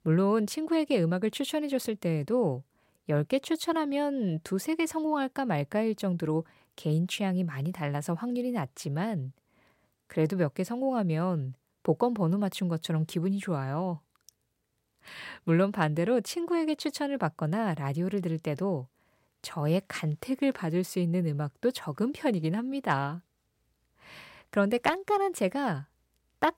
물론 친구에게 음악을 추천해 줬을 때에도 10개 추천하면 두세 개 성공할까 말까 일 정도로 개인 취향이 많이 달라서 확률이 낮지만 그래도 몇개 성공하면 복권 번호 맞춘 것처럼 기분이 좋아요. 물론 반대로 친구에게 추천을 받거나 라디오를 들을 때도 저의 간택을 받을 수 있는 음악도 적은 편이긴 합니다. 그런데 깐깐한 제가